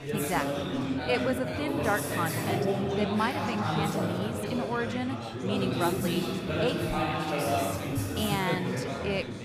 Exactly. It was a thin, dark condiment that might have been Cantonese in origin, meaning roughly eggplant juice. And it